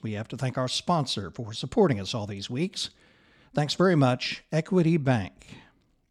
We have to thank our sponsor for supporting us all these weeks. Thanks very much, Equity Bank.